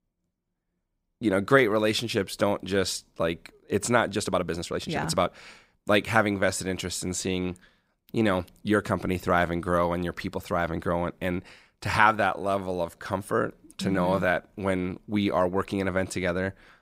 you know great relationships don't just like it's not just about a business relationship yeah. it's about like having vested interest in seeing you know your company thrive and grow and your people thrive and grow and, and to have that level of comfort to mm-hmm. know that when we are working an event together